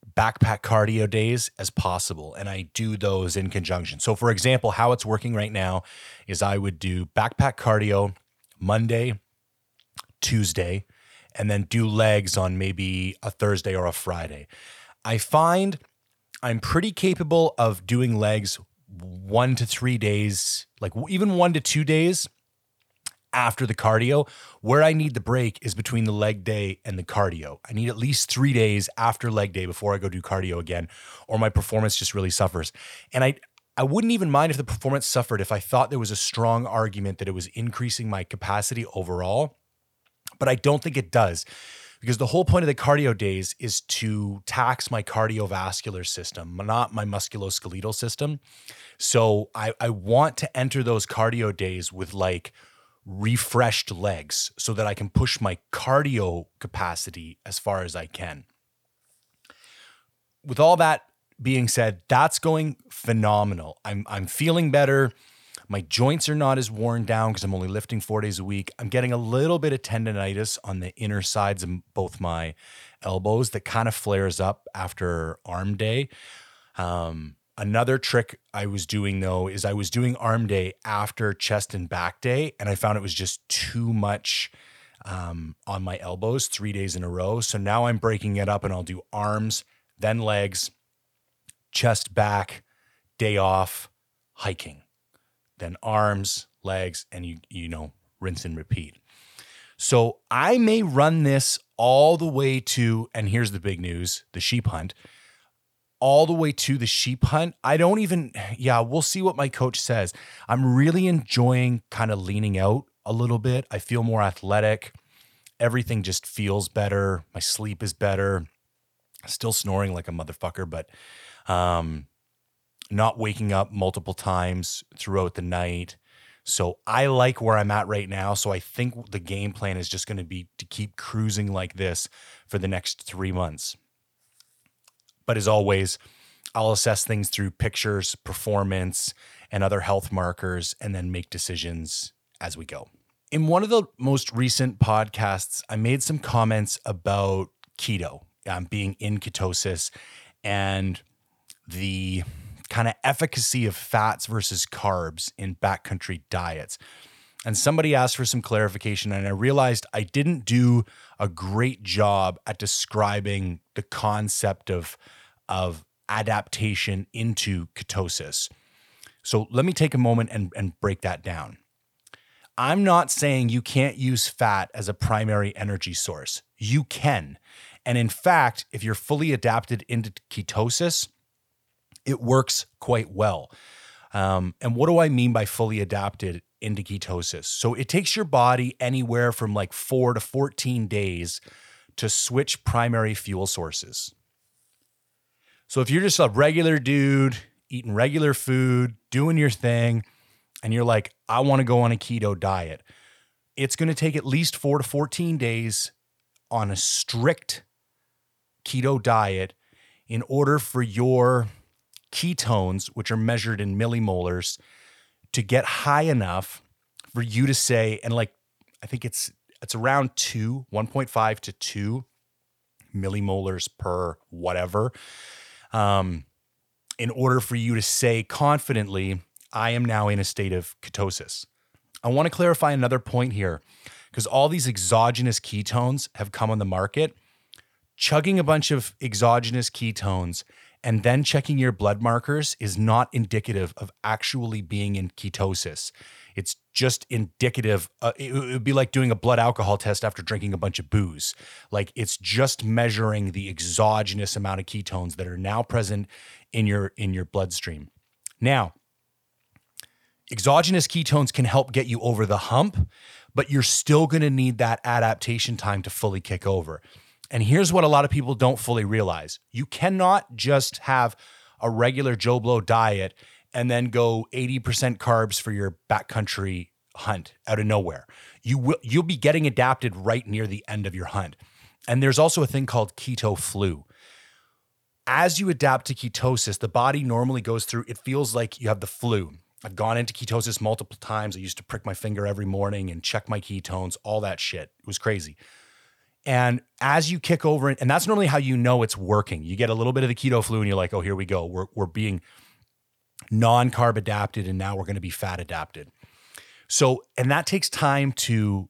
backpack cardio days as possible. And I do those in conjunction. So, for example, how it's working right now is I would do backpack cardio Monday, Tuesday. And then do legs on maybe a Thursday or a Friday. I find I'm pretty capable of doing legs one to three days, like even one to two days after the cardio. Where I need the break is between the leg day and the cardio. I need at least three days after leg day before I go do cardio again, or my performance just really suffers. And I, I wouldn't even mind if the performance suffered if I thought there was a strong argument that it was increasing my capacity overall. But I don't think it does because the whole point of the cardio days is to tax my cardiovascular system, not my musculoskeletal system. So I, I want to enter those cardio days with like refreshed legs so that I can push my cardio capacity as far as I can. With all that being said, that's going phenomenal. I'm I'm feeling better. My joints are not as worn down because I'm only lifting four days a week. I'm getting a little bit of tendonitis on the inner sides of both my elbows that kind of flares up after arm day. Um, another trick I was doing though is I was doing arm day after chest and back day, and I found it was just too much um, on my elbows three days in a row. So now I'm breaking it up and I'll do arms, then legs, chest, back, day off, hiking. Then arms, legs, and you, you know, rinse and repeat. So I may run this all the way to, and here's the big news the sheep hunt, all the way to the sheep hunt. I don't even, yeah, we'll see what my coach says. I'm really enjoying kind of leaning out a little bit. I feel more athletic. Everything just feels better. My sleep is better. I'm still snoring like a motherfucker, but, um, not waking up multiple times throughout the night. So I like where I'm at right now. So I think the game plan is just going to be to keep cruising like this for the next three months. But as always, I'll assess things through pictures, performance, and other health markers, and then make decisions as we go. In one of the most recent podcasts, I made some comments about keto, um, being in ketosis, and the Kind of efficacy of fats versus carbs in backcountry diets. And somebody asked for some clarification, and I realized I didn't do a great job at describing the concept of, of adaptation into ketosis. So let me take a moment and, and break that down. I'm not saying you can't use fat as a primary energy source. You can. And in fact, if you're fully adapted into ketosis, it works quite well. Um, and what do I mean by fully adapted into ketosis? So it takes your body anywhere from like four to 14 days to switch primary fuel sources. So if you're just a regular dude eating regular food, doing your thing, and you're like, I want to go on a keto diet, it's going to take at least four to 14 days on a strict keto diet in order for your ketones which are measured in millimolars to get high enough for you to say and like i think it's it's around 2 1.5 to 2 millimolars per whatever um in order for you to say confidently i am now in a state of ketosis i want to clarify another point here cuz all these exogenous ketones have come on the market chugging a bunch of exogenous ketones and then checking your blood markers is not indicative of actually being in ketosis. It's just indicative uh, it would be like doing a blood alcohol test after drinking a bunch of booze. Like it's just measuring the exogenous amount of ketones that are now present in your in your bloodstream. Now, exogenous ketones can help get you over the hump, but you're still going to need that adaptation time to fully kick over. And here's what a lot of people don't fully realize. You cannot just have a regular Joe Blow diet and then go 80% carbs for your backcountry hunt out of nowhere. You will you'll be getting adapted right near the end of your hunt. And there's also a thing called keto flu. As you adapt to ketosis, the body normally goes through, it feels like you have the flu. I've gone into ketosis multiple times. I used to prick my finger every morning and check my ketones, all that shit. It was crazy and as you kick over and and that's normally how you know it's working you get a little bit of the keto flu and you're like oh here we go we're we're being non-carb adapted and now we're going to be fat adapted so and that takes time to